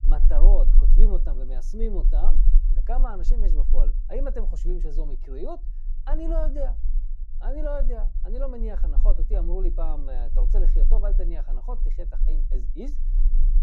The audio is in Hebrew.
מטרות, כותבים אותם ומיישמים אותם, וכמה אנשים יש בפועל. האם אתם חושבים שזו מקריות? אני לא יודע. אני לא יודע. אני לא מניח הנחות. אותי אמרו לי פעם, אתה רוצה לחיות טוב, אל תניח הנחות, תחיה את החיים as is.